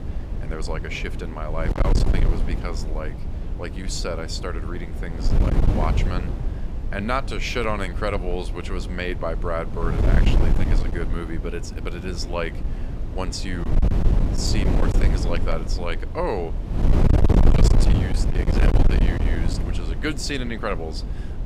and there was like a shift in my life. I also think it was because like like you said, I started reading things like Watchmen and not to shit on Incredibles, which was made by Brad Bird and I actually think is a good movie, but it's but it is like once you see more things like that, it's like, oh, just to use the example that you used, which is a good scene in Incredibles,